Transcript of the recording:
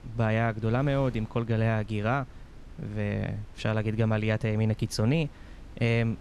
בעיה גדולה מאוד עם כל גלי ההגירה, ואפשר להגיד גם עליית הימין הקיצוני.